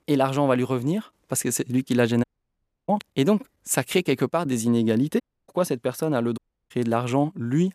et l'argent va lui revenir parce que c'est lui qui l'a généré, banque. Et donc ça crée quelque part des inégalités. Pourquoi cette personne a le droit créer de l'argent lui